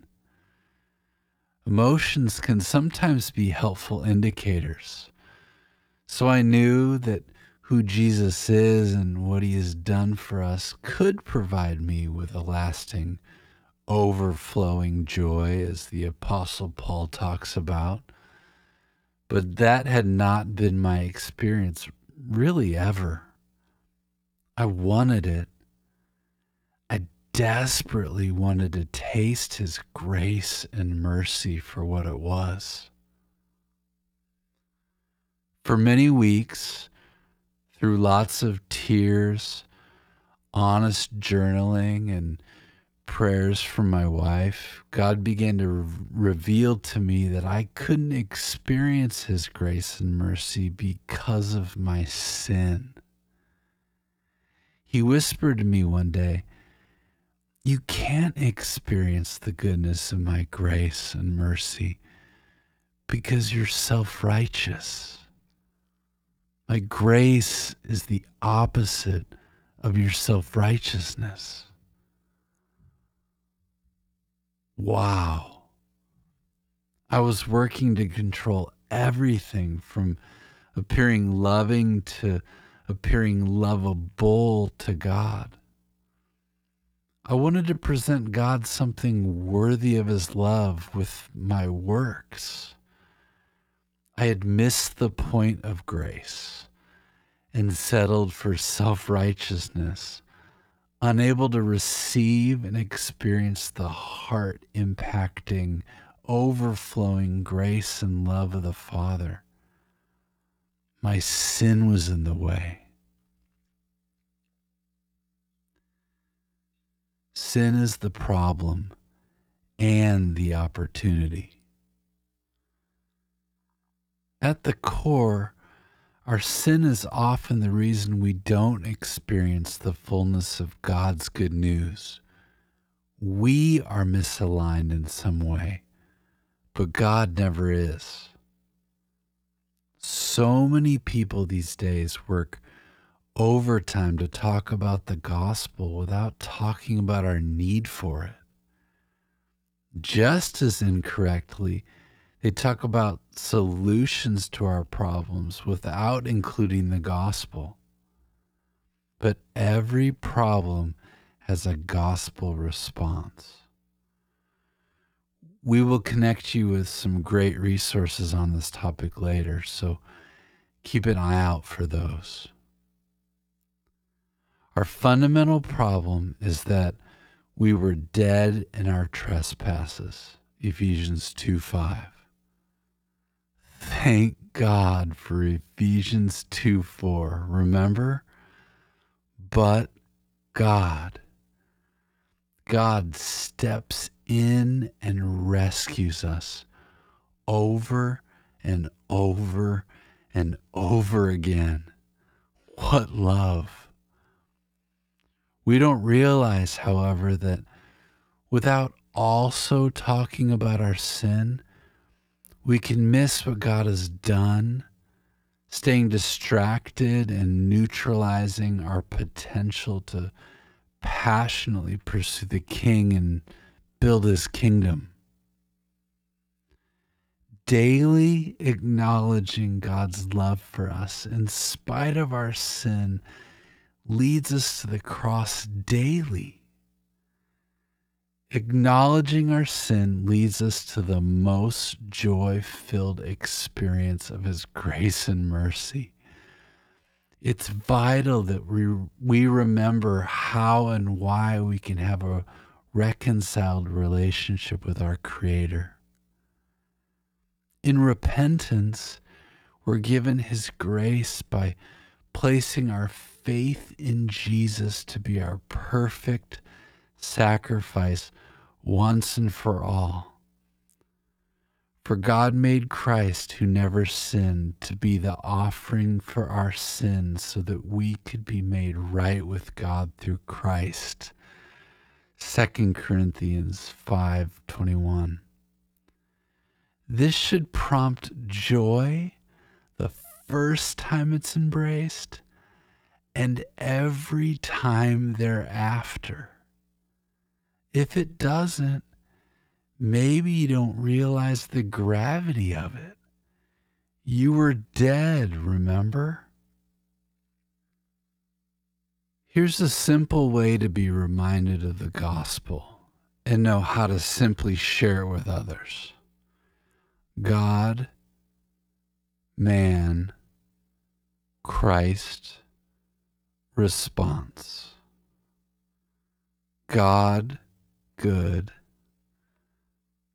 Emotions can sometimes be helpful indicators. So I knew that who Jesus is and what he has done for us could provide me with a lasting, overflowing joy, as the Apostle Paul talks about. But that had not been my experience, really, ever. I wanted it. I desperately wanted to taste his grace and mercy for what it was. For many weeks, through lots of tears, honest journaling, and prayers for my wife, God began to reveal to me that I couldn't experience his grace and mercy because of my sin. He whispered to me one day, You can't experience the goodness of my grace and mercy because you're self righteous. My grace is the opposite of your self righteousness. Wow. I was working to control everything from appearing loving to appearing lovable to God. I wanted to present God something worthy of his love with my works. I had missed the point of grace and settled for self righteousness, unable to receive and experience the heart impacting, overflowing grace and love of the Father. My sin was in the way. Sin is the problem and the opportunity. At the core, our sin is often the reason we don't experience the fullness of God's good news. We are misaligned in some way, but God never is. So many people these days work overtime to talk about the gospel without talking about our need for it. Just as incorrectly, they talk about solutions to our problems without including the gospel. But every problem has a gospel response. We will connect you with some great resources on this topic later, so keep an eye out for those our fundamental problem is that we were dead in our trespasses ephesians 2:5 thank god for ephesians 2:4 remember but god god steps in and rescues us over and over and over again what love we don't realize however that without also talking about our sin we can miss what god has done Staying distracted and neutralizing our potential to passionately pursue the King and build his kingdom. Daily acknowledging God's love for us, in spite of our sin, leads us to the cross daily. Acknowledging our sin leads us to the most joy filled experience of his grace and mercy. It's vital that we, we remember how and why we can have a reconciled relationship with our Creator. In repentance, we're given his grace by placing our faith in Jesus to be our perfect sacrifice once and for all for god made christ who never sinned to be the offering for our sins so that we could be made right with god through christ 2 corinthians 5:21 this should prompt joy the first time it's embraced and every time thereafter if it doesn't maybe you don't realize the gravity of it you were dead remember Here's a simple way to be reminded of the gospel and know how to simply share it with others. God, man, Christ, response. God, good.